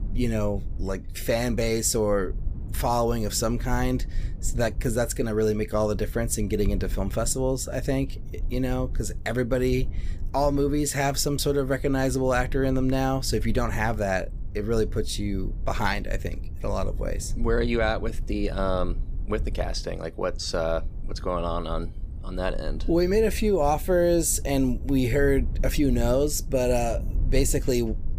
you know like fan base or following of some kind so that because that's gonna really make all the difference in getting into film festivals I think you know because everybody all movies have some sort of recognizable actor in them now so if you don't have that it really puts you behind I think in a lot of ways where are you at with the um, with the casting like what's uh what's going on on on that end we made a few offers and we heard a few nos but uh basically